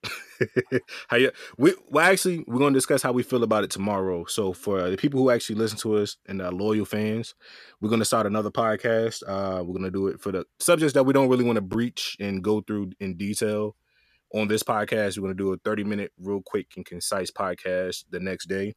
how you? We well actually, we're going to discuss how we feel about it tomorrow. So for uh, the people who actually listen to us and uh, loyal fans, we're going to start another podcast. Uh, we're going to do it for the subjects that we don't really want to breach and go through in detail. On this podcast, we're going to do a 30 minute real quick and concise podcast the next day.